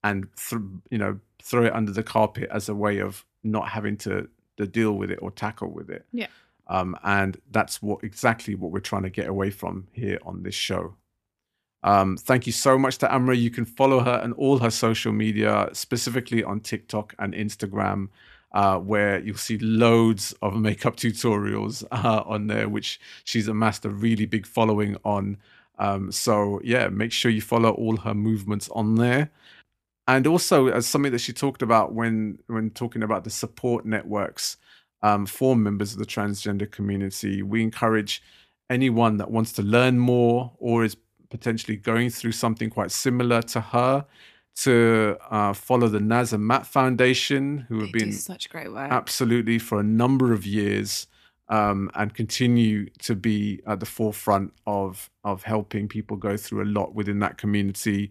and th- you know throw it under the carpet as a way of not having to, to deal with it or tackle with it. Yeah. Um, and that's what exactly what we're trying to get away from here on this show. Um, thank you so much to Amra. You can follow her and all her social media, specifically on TikTok and Instagram. Uh, where you'll see loads of makeup tutorials uh, on there, which she's amassed a really big following on. Um, so, yeah, make sure you follow all her movements on there. And also, as something that she talked about when, when talking about the support networks um, for members of the transgender community, we encourage anyone that wants to learn more or is potentially going through something quite similar to her. To uh, follow the NASA Matt Foundation, who have they been such great work. absolutely for a number of years um, and continue to be at the forefront of, of helping people go through a lot within that community.